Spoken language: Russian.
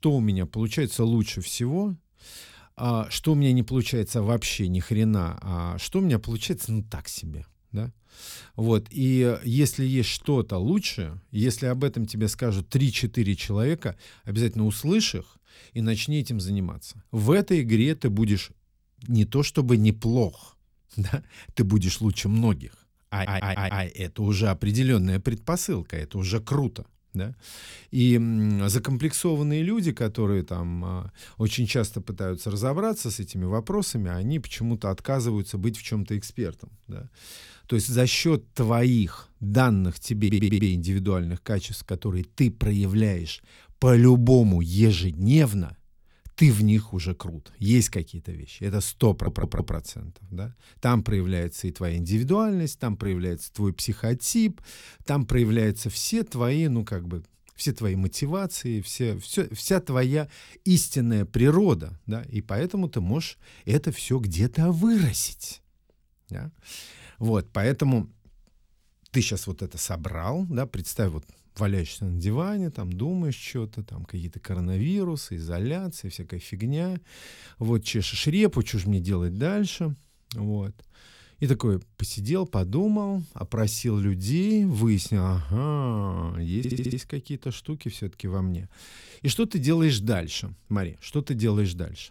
у меня получается лучше всего, а, что у меня не получается вообще ни хрена, а что у меня получается ну, так себе? Да? Вот. И если есть что-то лучше, если об этом тебе скажут 3-4 человека, обязательно услышь их и начни этим заниматься. В этой игре ты будешь не то чтобы неплох, да? ты будешь лучше многих. А это уже определенная предпосылка, это уже круто. Да? И закомплексованные люди, которые там очень часто пытаются разобраться с этими вопросами, они почему-то отказываются быть в чем-то экспертом. Да? То есть за счет твоих данных тебе индивидуальных качеств, которые ты проявляешь по-любому ежедневно, ты в них уже крут есть какие-то вещи это сто процентов да? там проявляется и твоя индивидуальность там проявляется твой психотип там проявляются все твои ну как бы все твои мотивации все все вся твоя истинная природа да и поэтому ты можешь это все где-то вырастить да? вот поэтому ты сейчас вот это собрал да? представь вот валяешься на диване, там думаешь что-то, там какие-то коронавирусы, изоляция, всякая фигня. Вот чешешь репу, что же мне делать дальше? Вот. И такой посидел, подумал, опросил людей, выяснил, ага, есть какие-то штуки все-таки во мне. И что ты делаешь дальше, Мари? Что ты делаешь